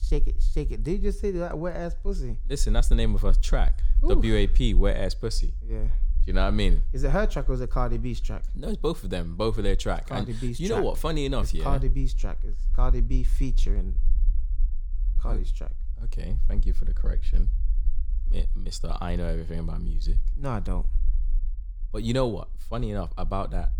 shake it, shake it. Did you just say that wet ass pussy? Listen, that's the name of her track. Oof. WAP, wet ass pussy. Yeah. Do you know what I mean? Is it her track or is it Cardi B's track? No, it's both of them. Both of their track. It's Cardi and B's you track. You know what? Funny enough, it's yeah. Cardi B's track is Cardi B featuring Cardi's oh. track. Okay, thank you for the correction, Mister. I know everything about music. No, I don't. But you know what funny enough about that